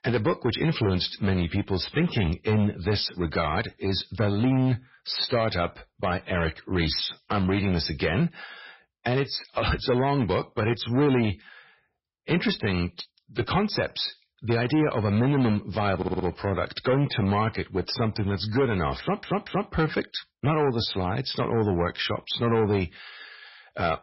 And a book which influenced many people's thinking in this regard is The Lean Startup by Eric Ries. I'm reading this again, and it's, it's a long book, but it's really interesting. The concepts, the idea of a minimum viable product going to market with something that's good enough, not perfect, not all the slides, not all the workshops, not all the uh,